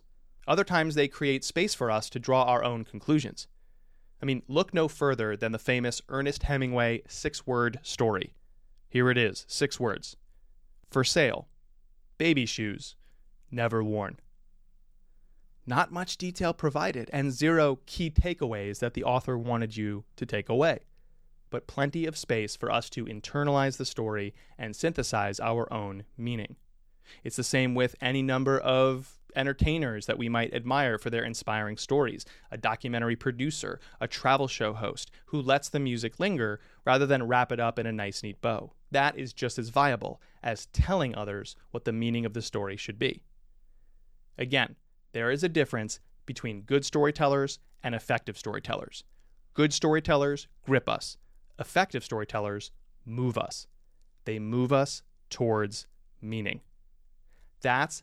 Other times they create space for us to draw our own conclusions. I mean, look no further than the famous Ernest Hemingway six word story. Here it is, six words. For sale. Baby shoes. Never worn. Not much detail provided, and zero key takeaways that the author wanted you to take away. But plenty of space for us to internalize the story and synthesize our own meaning. It's the same with any number of. Entertainers that we might admire for their inspiring stories, a documentary producer, a travel show host who lets the music linger rather than wrap it up in a nice, neat bow. That is just as viable as telling others what the meaning of the story should be. Again, there is a difference between good storytellers and effective storytellers. Good storytellers grip us, effective storytellers move us. They move us towards meaning. That's